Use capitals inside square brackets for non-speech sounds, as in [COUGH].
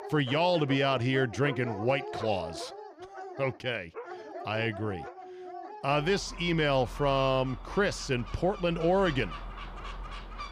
for y'all to be out here drinking white claws. [LAUGHS] okay, I agree. Uh, this email from Chris in Portland, Oregon.